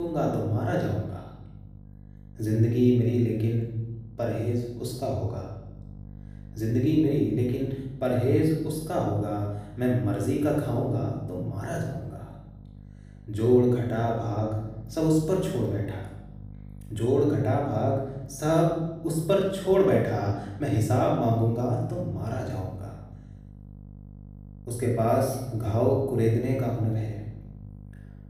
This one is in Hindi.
तो मारा जाऊंगा ज़िंदगी मेरी लेकिन परहेज़ उसका होगा ज़िंदगी मेरी लेकिन परहेज़ उसका होगा मैं मर्जी का खाऊंगा तो मारा जाऊंगा जोड़ घटा भाग सब उस पर छोड़ बैठा जोड़ घटा भाग सब उस पर छोड़ बैठा मैं हिसाब मांगूंगा तो मारा जाऊंगा उसके पास घाव कुरेदने का हुनर है